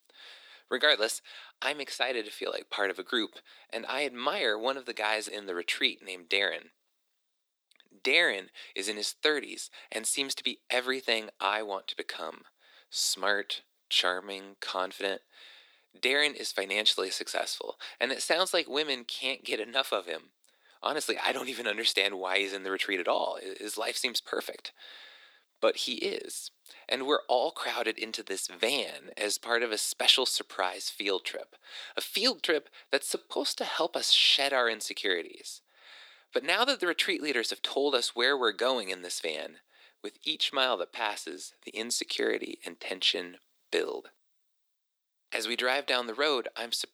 Regardless, I'm excited to feel like part of a group, and I admire one of the guys in the retreat named Darren. Darren is in his 30s and seems to be everything I want to become smart, charming, confident. Darren is financially successful, and it sounds like women can't get enough of him. Honestly, I don't even understand why he's in the retreat at all. His life seems perfect. But he is. And we're all crowded into this van as part of a special surprise field trip, a field trip that's supposed to help us shed our insecurities. But now that the retreat leaders have told us where we're going in this van, with each mile that passes, the insecurity and tension build. As we drive down the road, I'm